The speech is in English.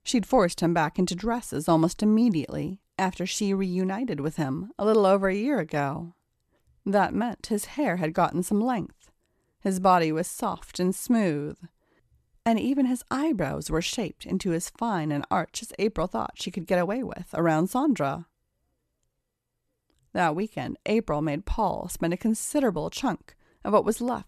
She'd forced him back into dresses almost immediately after she reunited with him a little over a year ago. That meant his hair had gotten some length, his body was soft and smooth. And even his eyebrows were shaped into as fine an arch as April thought she could get away with around Sandra. That weekend April made Paul spend a considerable chunk of what was